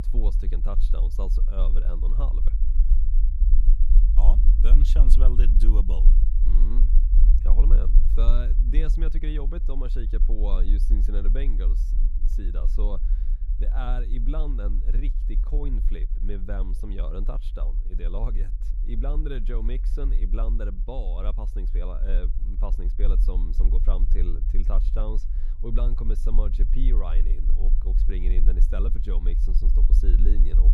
två stycken touchdowns, alltså över en och en och halv. Ja, den känns väldigt doable. Mm. Jag håller med. För det som jag tycker är jobbigt om man kikar på just Cincinnati Bengals sida så det är ibland en riktig coin flip med vem som gör en touchdown i det laget. Ibland är det Joe Mixon, ibland är det bara passningsspelet, passningsspelet som, som går fram till, till touchdowns och ibland kommer Samarge P. Ryan in och, och springer in den istället för Joe Mixon som står på sidlinjen